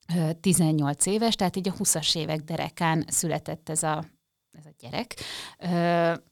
18 éves, tehát így a 20-as évek derekán született ez a, ez a gyerek.